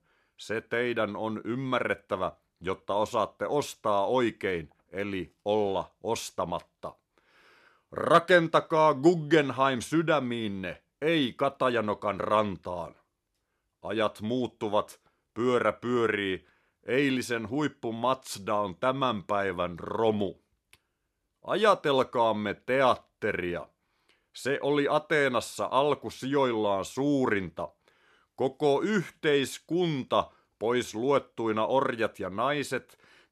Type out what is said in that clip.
Se teidän on ymmärrettävä, jotta osaatte ostaa oikein, eli olla ostamatta. Rakentakaa Guggenheim sydämiinne, ei Katajanokan rantaan. Ajat muuttuvat, pyörä pyörii, eilisen huippumatsda on tämän päivän romu. Ajatelkaamme teatteria. Se oli Ateenassa alkusijoillaan suurinta. Koko yhteiskunta, pois luettuina orjat ja naiset,